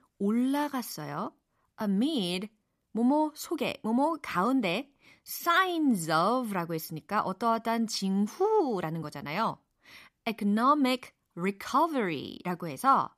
올라갔어요 Amid, 뭐뭐 속에, 뭐뭐 가운데 Signs of 라고 했으니까 어떠어떤 징후라는 거잖아요 Economic Recovery 라고 해서